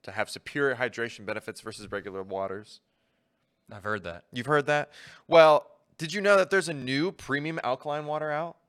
to have superior hydration benefits versus regular waters? I've heard that. You've heard that. Well, did you know that there's a new premium alkaline water out?